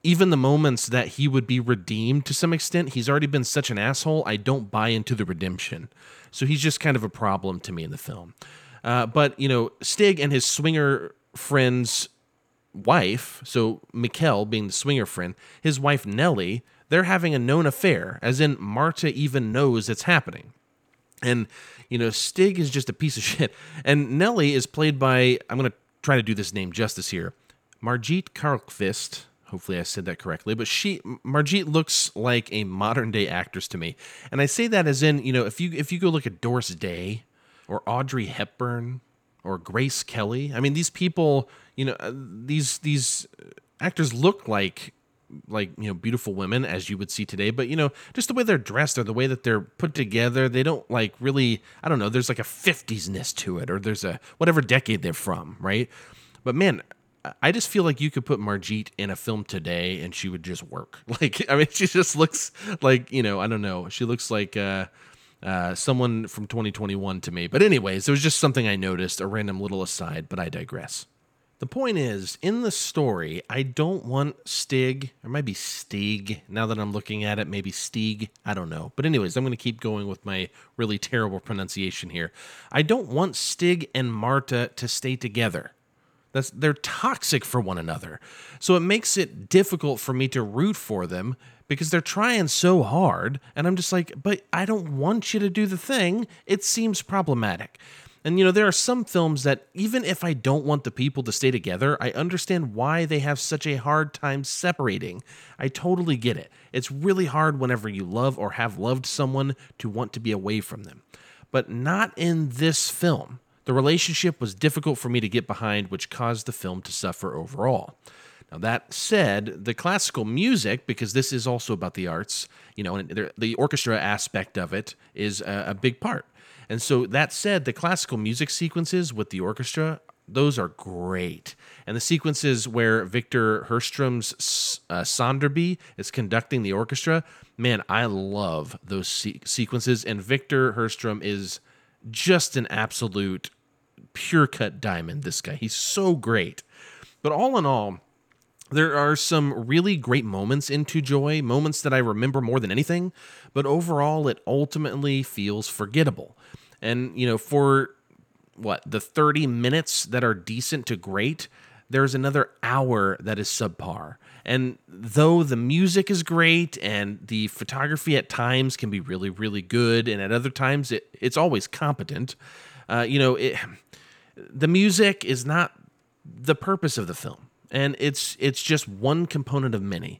even the moments that he would be redeemed to some extent, he's already been such an asshole, I don't buy into the redemption. So he's just kind of a problem to me in the film. Uh, but, you know, Stig and his swinger friend's wife, so Mikkel being the swinger friend, his wife, Nellie. They're having a known affair, as in Marta even knows it's happening, and you know Stig is just a piece of shit. And Nellie is played by—I'm going to try to do this name justice here—Margit Karlqvist. Hopefully, I said that correctly. But she, Margit, looks like a modern-day actress to me, and I say that as in you know, if you if you go look at Doris Day, or Audrey Hepburn, or Grace Kelly. I mean, these people, you know, these these actors look like. Like, you know, beautiful women as you would see today. But, you know, just the way they're dressed or the way that they're put together, they don't like really, I don't know, there's like a 50s ness to it or there's a whatever decade they're from, right? But man, I just feel like you could put Margit in a film today and she would just work. Like, I mean, she just looks like, you know, I don't know, she looks like uh, uh, someone from 2021 to me. But, anyways, it was just something I noticed, a random little aside, but I digress. The point is in the story, I don't want Stig, or might be Stig, now that I'm looking at it, maybe Stig, I don't know. But anyways, I'm gonna keep going with my really terrible pronunciation here. I don't want Stig and Marta to stay together. That's they're toxic for one another. So it makes it difficult for me to root for them because they're trying so hard. And I'm just like, but I don't want you to do the thing. It seems problematic. And, you know, there are some films that, even if I don't want the people to stay together, I understand why they have such a hard time separating. I totally get it. It's really hard whenever you love or have loved someone to want to be away from them. But not in this film. The relationship was difficult for me to get behind, which caused the film to suffer overall. Now, that said, the classical music, because this is also about the arts, you know, and the orchestra aspect of it is a, a big part and so that said the classical music sequences with the orchestra those are great and the sequences where victor Hurstrom's uh, sonderby is conducting the orchestra man i love those se- sequences and victor hirstrom is just an absolute pure cut diamond this guy he's so great but all in all there are some really great moments into joy moments that i remember more than anything but overall it ultimately feels forgettable and you know for what the 30 minutes that are decent to great there is another hour that is subpar and though the music is great and the photography at times can be really really good and at other times it, it's always competent uh, you know it, the music is not the purpose of the film and it's it's just one component of many,